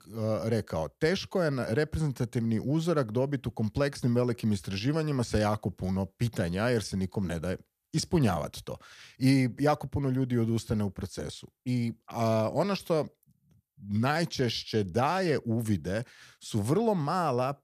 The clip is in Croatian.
rekao. Teško je reprezentativni uzorak dobiti u kompleksnim velikim istraživanjima sa jako puno pitanja jer se nikom ne daje ispunjavati to. I jako puno ljudi odustane u procesu. I a, ono što najčešće daje uvide su vrlo mala